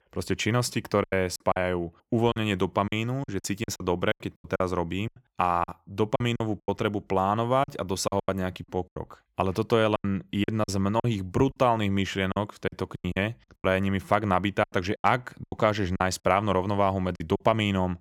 Proste činnosti, ktoré spájajú uvoľnenie dopamínu, že cítim sa dobre, keď to teraz robím a dopamínovú potrebu plánovať a dosahovať nejaký pokrok. Ale toto je len jedna z mnohých brutálnych myšlienok v tejto knihe, ktorá je nimi fakt nabitá, takže ak dokážeš nájsť správnu rovnováhu medzi dopamínom